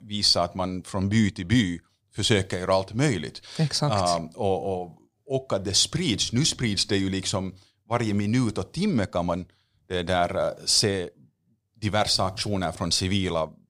visat att man från by till by försöker göra allt möjligt. Exakt. Um, och, och, och att det sprids, nu sprids det ju liksom varje minut och timme kan man Där uh, se diverse aktioner från civila